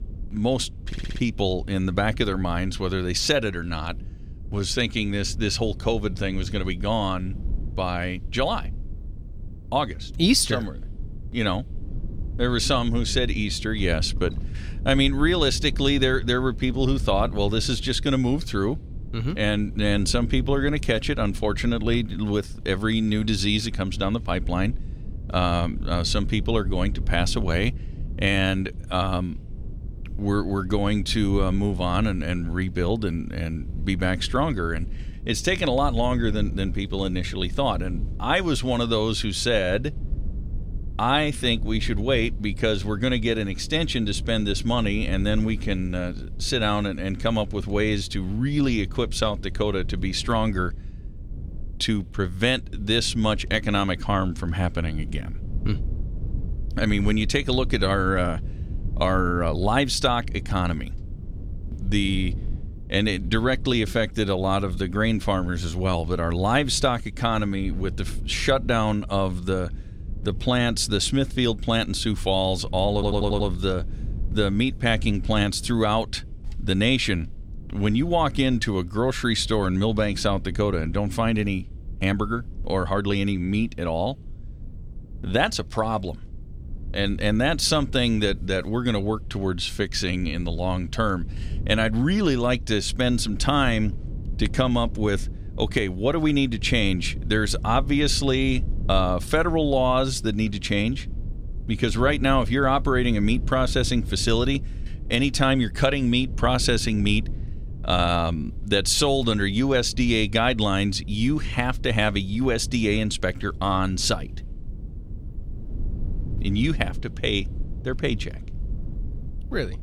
most people in the back of their minds, whether they said it or not, was thinking this, this whole COVID thing was going to be gone by July, August, Easter, summer, you know. There were some who said Easter, yes, but I mean, realistically, there there were people who thought, well, this is just going to move through mm-hmm. and and some people are going to catch it. Unfortunately, with every new disease that comes down the pipeline, um, uh, some people are going to pass away. and um, we're we're going to uh, move on and, and rebuild and, and be back stronger. And it's taken a lot longer than, than people initially thought. And I was one of those who said, I think we should wait because we're going to get an extension to spend this money, and then we can uh, sit down and, and come up with ways to really equip South Dakota to be stronger to prevent this much economic harm from happening again. Hmm. I mean, when you take a look at our uh, our uh, livestock economy, the and it directly affected a lot of the grain farmers as well. But our livestock economy, with the f- shutdown of the the plants the smithfield plant in sioux falls all of the, the meat packing plants throughout the nation when you walk into a grocery store in millbank south dakota and don't find any hamburger or hardly any meat at all that's a problem and, and that's something that, that we're going to work towards fixing in the long term and i'd really like to spend some time to come up with okay what do we need to change there's obviously uh, federal laws that need to change because right now, if you're operating a meat processing facility, anytime you're cutting meat, processing meat um, that's sold under USDA guidelines, you have to have a USDA inspector on site and you have to pay their paycheck. Really?